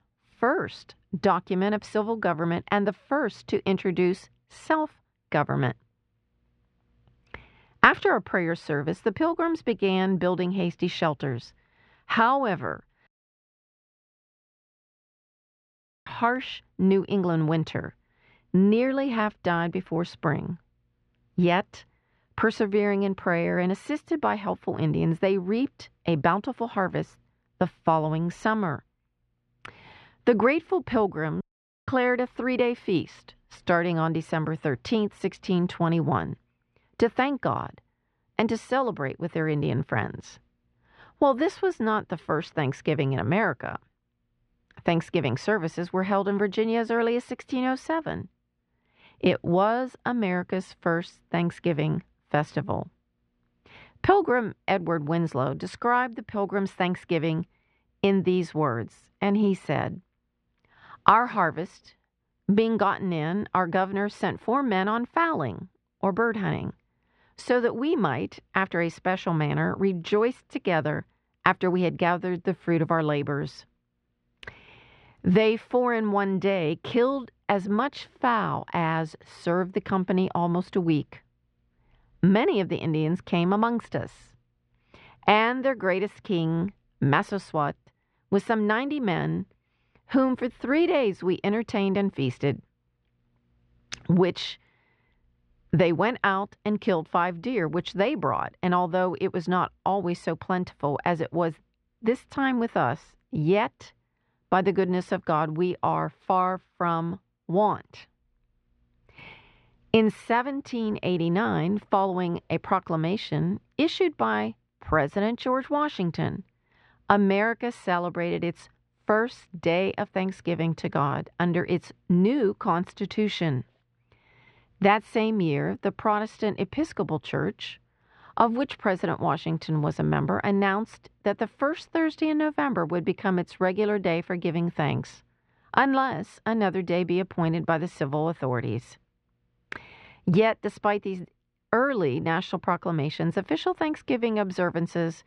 first document of civil government and the first to introduce self government. After a prayer service, the pilgrims began building hasty shelters. However, harsh New England winter, nearly half died before spring. Yet, persevering in prayer and assisted by helpful Indians, they reaped a bountiful harvest the following summer. The grateful pilgrims declared a three day feast starting on December 13, 1621. To thank God and to celebrate with their Indian friends. Well, this was not the first Thanksgiving in America. Thanksgiving services were held in Virginia as early as 1607. It was America's first Thanksgiving festival. Pilgrim Edward Winslow described the Pilgrims' Thanksgiving in these words, and he said Our harvest being gotten in, our governor sent four men on fowling or bird hunting. So that we might, after a special manner, rejoice together after we had gathered the fruit of our labors. They four in one day killed as much fowl as served the company almost a week. Many of the Indians came amongst us, and their greatest king, Massoswat, with some ninety men, whom for three days we entertained and feasted, which they went out and killed five deer, which they brought, and although it was not always so plentiful as it was this time with us, yet, by the goodness of God, we are far from want. In 1789, following a proclamation issued by President George Washington, America celebrated its first day of thanksgiving to God under its new Constitution. That same year, the Protestant Episcopal Church, of which President Washington was a member, announced that the first Thursday in November would become its regular day for giving thanks, unless another day be appointed by the civil authorities. Yet, despite these early national proclamations, official Thanksgiving observances